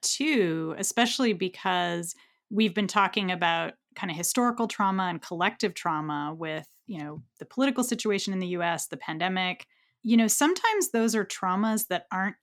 too especially because we've been talking about kind of historical trauma and collective trauma with you know the political situation in the us the pandemic you know sometimes those are traumas that aren't